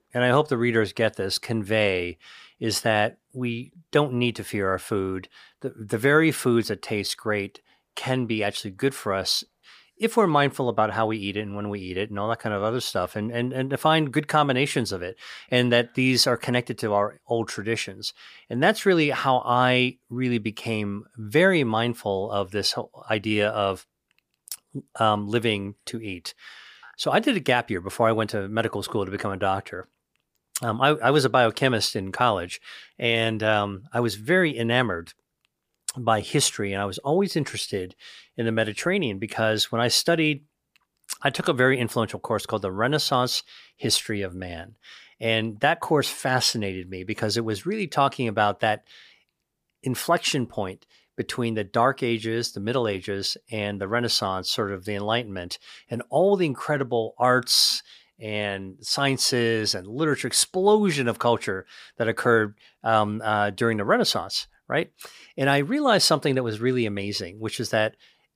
and I hope the readers get this, convey is that we don't need to fear our food. The, the very foods that taste great can be actually good for us if we're mindful about how we eat it and when we eat it and all that kind of other stuff and, and, and to find good combinations of it and that these are connected to our old traditions and that's really how i really became very mindful of this whole idea of um, living to eat so i did a gap year before i went to medical school to become a doctor um, I, I was a biochemist in college and um, i was very enamored By history. And I was always interested in the Mediterranean because when I studied, I took a very influential course called the Renaissance History of Man. And that course fascinated me because it was really talking about that inflection point between the Dark Ages, the Middle Ages, and the Renaissance, sort of the Enlightenment, and all the incredible arts and sciences and literature explosion of culture that occurred um, uh, during the Renaissance. Right, And I realized something that was really amazing, which is that